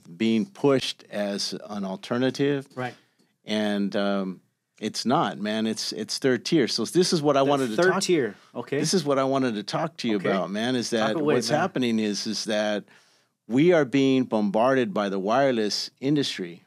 being pushed as an alternative. Right, and um, it's not, man. It's it's third tier. So this is what I the wanted to talk. Third tier. Okay. This is what I wanted to talk to you okay. about, man. Is that away, what's man. happening? Is is that we are being bombarded by the wireless industry,